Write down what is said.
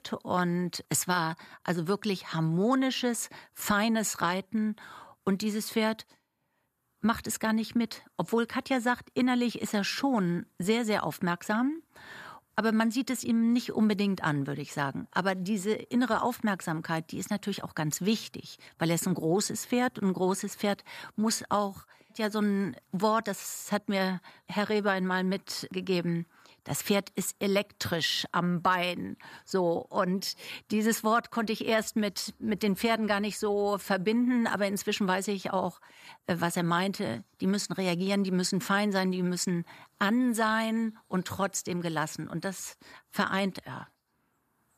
Und es war also wirklich harmonisches, feines Reiten. Und dieses Pferd macht es gar nicht mit. Obwohl Katja sagt, innerlich ist er schon sehr, sehr aufmerksam. Aber man sieht es ihm nicht unbedingt an, würde ich sagen. Aber diese innere Aufmerksamkeit, die ist natürlich auch ganz wichtig. Weil er ist ein großes Pferd. Und ein großes Pferd muss auch, ja, so ein Wort, das hat mir Herr Rehbein mal mitgegeben. Das Pferd ist elektrisch am Bein, so und dieses Wort konnte ich erst mit mit den Pferden gar nicht so verbinden, aber inzwischen weiß ich auch, was er meinte. Die müssen reagieren, die müssen fein sein, die müssen an sein und trotzdem gelassen. Und das vereint er.